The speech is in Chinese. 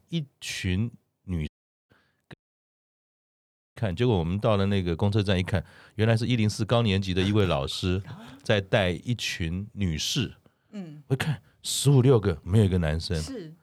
一群女跟看，结果我们到了那个公车站一看，原来是一零四高年级的一位老师在带一群女士。嗯，我一看十五六个，没有一个男生。是